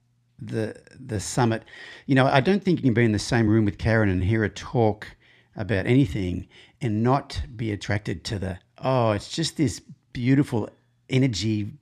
the, the summit. You know, I don't think you can be in the same room with Karen and hear her talk about anything and not be attracted to the, oh, it's just this beautiful energy,